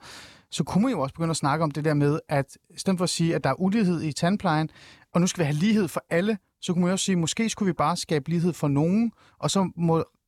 så, så kunne man jo også begynde at snakke om det der med, at i stedet for at sige, at der er ulighed i tandplejen, og nu skal vi have lighed for alle, så kunne man jo også sige, at måske skulle vi bare skabe lighed for nogen, og så må